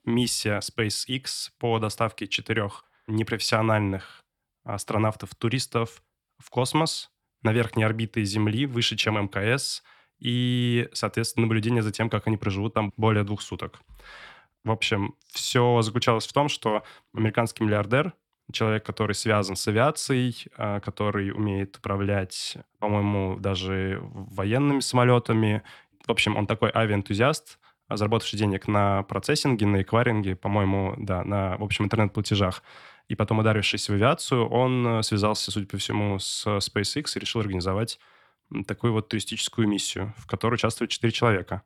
миссия SpaceX по доставке четырех непрофессиональных астронавтов-туристов в космос на верхней орбите Земли, выше, чем МКС, и, соответственно, наблюдение за тем, как они проживут там более двух суток. В общем, все заключалось в том, что американский миллиардер, человек, который связан с авиацией, который умеет управлять, по-моему, даже военными самолетами, в общем, он такой авиаэнтузиаст, заработавший денег на процессинге, на эквайринге, по-моему, да, на, в общем, интернет-платежах, и потом ударившись в авиацию, он связался, судя по всему, с SpaceX и решил организовать такую вот туристическую миссию, в которой участвуют четыре человека.